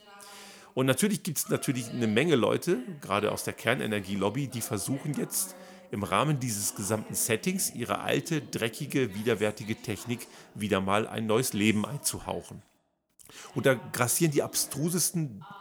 Und natürlich gibt es natürlich eine Menge Leute, gerade aus der Kernenergie-Lobby, die versuchen jetzt im Rahmen dieses gesamten Settings ihre alte, dreckige, widerwärtige Technik wieder mal ein neues Leben einzuhauchen. Und da grassieren die abstrusesten...